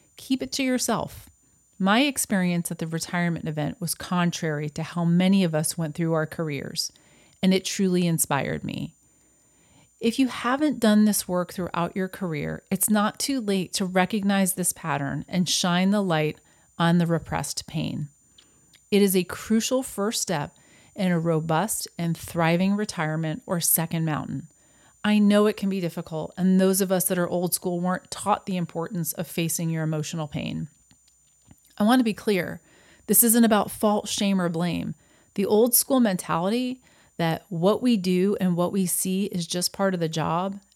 Keep it to yourself. My experience at the retirement event was contrary to how many of us went through our careers, and it truly inspired me. If you haven't done this work throughout your career, it's not too late to recognize this pattern and shine the light on the repressed pain. It is a crucial first step in a robust and thriving retirement or second mountain. I know it can be difficult, and those of us that are old school weren't taught the importance of facing your emotional pain. I want to be clear this isn't about fault, shame, or blame. The old school mentality. That what we do and what we see is just part of the job,